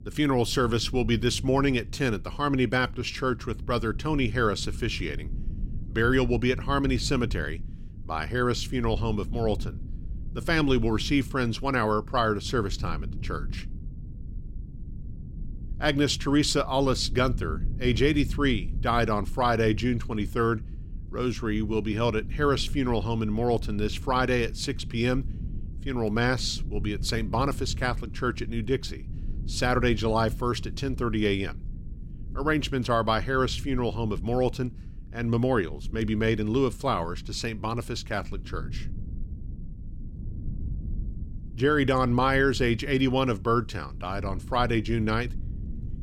The funeral service will be this morning at 10 at the Harmony Baptist Church with Brother Tony Harris officiating. Burial will be at Harmony Cemetery by Harris Funeral Home of Morrilton. The family will receive friends one hour prior to service time at the church. Agnes Teresa Alice Gunther, age 83, died on Friday, June 23rd, Rosary will be held at Harris Funeral Home in Morrilton this Friday at 6 p.m. Funeral Mass will be at St. Boniface Catholic Church at New Dixie Saturday, July 1st at 10:30 a.m. Arrangements are by Harris Funeral Home of Morrilton, and memorials may be made in lieu of flowers to St. Boniface Catholic Church. Jerry Don Myers, age 81 of Birdtown, died on Friday, June 9th.